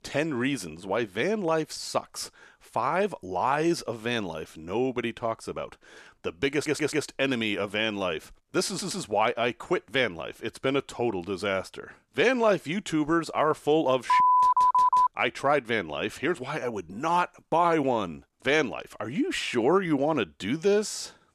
ten reasons why van life sucks five lies of van life nobody talks about the biggest enemy of van life this is why i quit van life it's been a total disaster van life youtubers are full of shit i tried van life here's why i would not buy one van life are you sure you want to do this